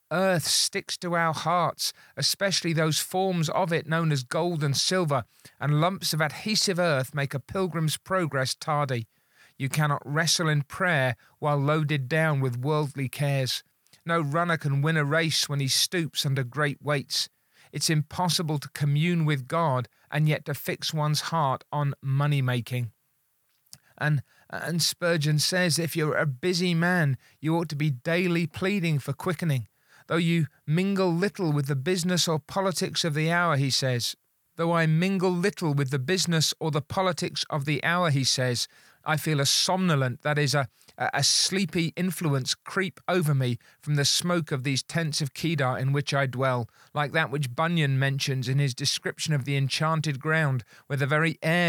earth sticks to our hearts, especially those forms of it known as gold and silver, and lumps of adhesive earth make a pilgrim's progress tardy. You cannot wrestle in prayer while loaded down with worldly cares. No runner can win a race when he stoops under great weights. It's impossible to commune with God and yet to fix one's heart on money making. And, and Spurgeon says if you're a busy man, you ought to be daily pleading for quickening. Though you mingle little with the business or politics of the hour, he says. Though I mingle little with the business or the politics of the hour, he says. I feel a somnolent, that is, a, a sleepy influence creep over me from the smoke of these tents of Kedar in which I dwell, like that which Bunyan mentions in his description of the enchanted ground where the very